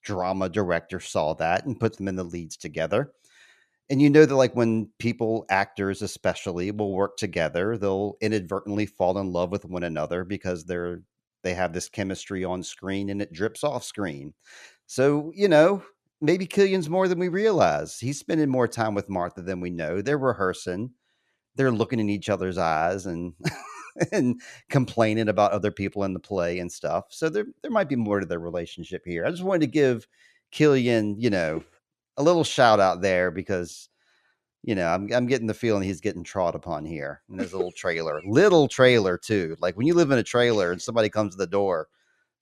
drama director saw that and put them in the leads together and you know that like when people actors especially will work together they'll inadvertently fall in love with one another because they're they have this chemistry on screen and it drips off screen so you know maybe killian's more than we realize he's spending more time with martha than we know they're rehearsing they're looking in each other's eyes and, and complaining about other people in the play and stuff. So there, there might be more to their relationship here. I just wanted to give Killian, you know, a little shout out there because, you know, I'm, I'm getting the feeling he's getting trod upon here and there's a little trailer, little trailer too. Like when you live in a trailer and somebody comes to the door,